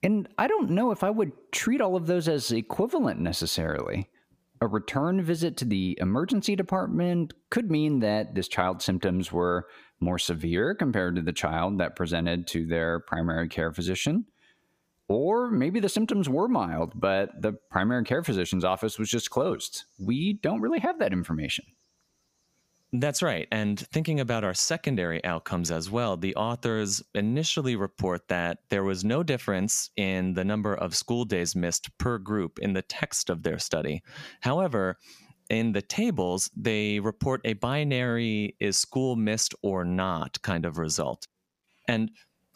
And I don't know if I would treat all of those as equivalent necessarily. A return visit to the emergency department could mean that this child's symptoms were more severe compared to the child that presented to their primary care physician. Or maybe the symptoms were mild, but the primary care physician's office was just closed. We don't really have that information. That's right. And thinking about our secondary outcomes as well, the authors initially report that there was no difference in the number of school days missed per group in the text of their study. However, in the tables they report a binary is school missed or not kind of result. And